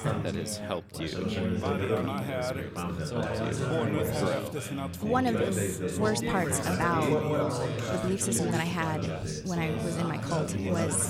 that has helped you overcome that experience and that's helped you grow? One of the worst parts about the belief system that I had when I was in my cult was